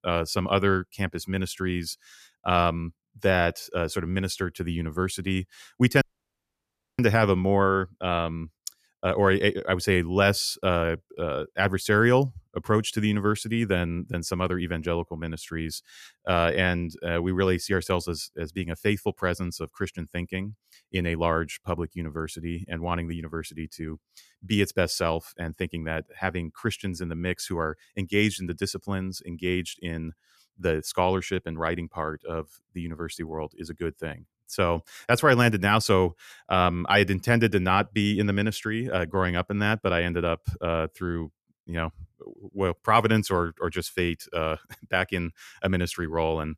uh, some other campus ministries um, that uh, sort of minister to the university. We tend to have a more, um, uh, or a, a, I would say, less uh, uh, adversarial. Approach to the university than than some other evangelical ministries, uh, and uh, we really see ourselves as as being a faithful presence of Christian thinking in a large public university, and wanting the university to be its best self, and thinking that having Christians in the mix who are engaged in the disciplines, engaged in the scholarship and writing part of the university world is a good thing. So that's where I landed now. So um, I had intended to not be in the ministry uh, growing up in that, but I ended up uh, through you know, well, providence or, or just fate uh, back in a ministry role. And